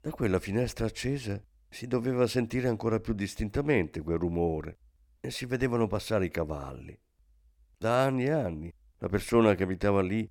Da quella finestra accesa si doveva sentire ancora più distintamente quel rumore e si vedevano passare i cavalli. Da anni e anni la persona che abitava lì